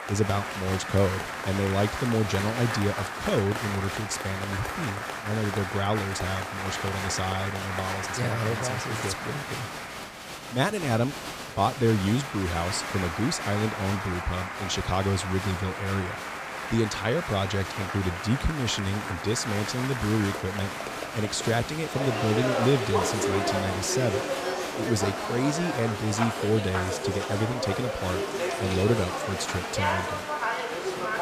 is about Moore's Code, and they liked the more general idea of code in order to expand on the theme. I know that their growlers have Moore's Code on the side and their bottles and stuff yeah, like all that. Yeah, glasses. So it's, cool. it's really cool. Matt and Adam. Bought their used brew house from a Goose Island owned brew pub in Chicago's Wrigleyville area. The entire project included decommissioning and dismantling the brewery equipment and extracting it from the building it lived in since 1997. It was a crazy and busy four days to get everything taken apart and loaded up for its trip to Lincoln.